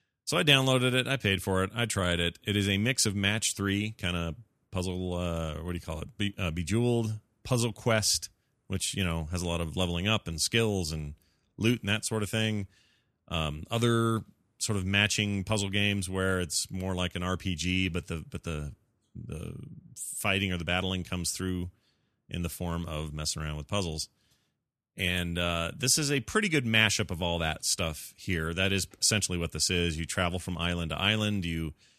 So I downloaded it. I paid for it. I tried it. It is a mix of match three kind of puzzle. Uh, what do you call it? Be- uh, Bejeweled puzzle quest, which you know has a lot of leveling up and skills and loot and that sort of thing. Um, other sort of matching puzzle games where it's more like an RPG, but the but the the fighting or the battling comes through in the form of messing around with puzzles. And uh, this is a pretty good mashup of all that stuff here. That is essentially what this is. You travel from island to island. You uh,